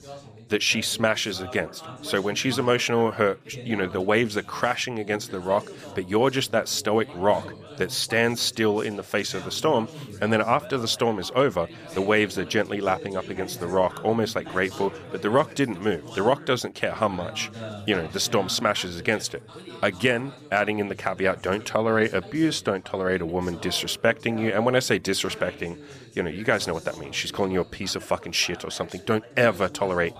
That she smashes against. So when she's emotional, her, you know, the waves are crashing against the rock, but you're just that stoic rock that stands still in the face of the storm. And then after the storm is over, the waves are gently lapping up against the rock, almost like grateful. But the rock didn't move. The rock doesn't care how much, you know, the storm smashes against it. Again, adding in the caveat, don't tolerate abuse. Don't tolerate a woman disrespecting you. And when I say disrespecting, you know, you guys know what that means. She's calling you a piece of fucking shit or something. Don't ever tolerate